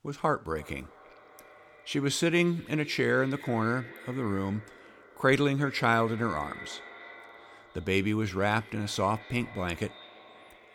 was heartbreaking. She was sitting in a chair in the corner of the room, cradling her child in her arms. The baby was wrapped in a soft pink blanket.